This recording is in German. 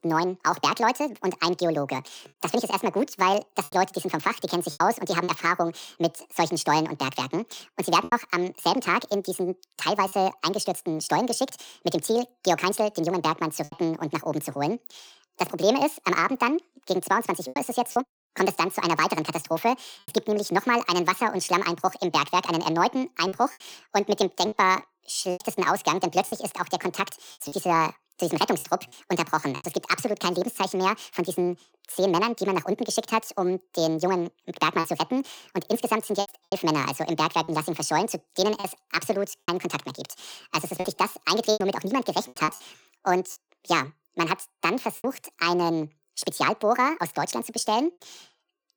neun auch Bergleute und ein Geologe. Das finde ich es erstmal gut, weil das sind Leute, die sind vom Fach, die kennen sich aus und die haben Erfahrung mit solchen Stollen und Bergwerken. Und sie werden noch am selben Tag in diesen teilweise eingestürzten Stollen geschickt, mit dem Ziel, Georg Heinzel, den jungen Bergmann zu retten und nach oben zu holen. Das Problem ist, am Abend dann, gegen 22 Uhr ist es jetzt so, kommt es dann zu einer weiteren Katastrophe. Es gibt nämlich nochmal einen Wasser- und Schlammeinbruch im Bergwerk, einen erneuten Einbruch und mit dem denkbar schlechtesten Ausgang, denn plötzlich ist auch der Kontakt zu dieser, zu diesem Rettungstrupp unterbrochen. Also es gibt absolut kein Lebenszeichen mehr von diesen zehn Männern, die man nach unten geschickt hat, um den jungen Bergmann zu retten. Und insgesamt sind jetzt elf Männer, also im Bergwerk in Lassing verschollen, zu denen es absolut keinen Kontakt mehr gibt. Also es ist wirklich das eingetreten, womit auch niemand gerechnet hat und ja, man hat dann versucht, einen Spezialbohrer aus Deutschland zu bestellen.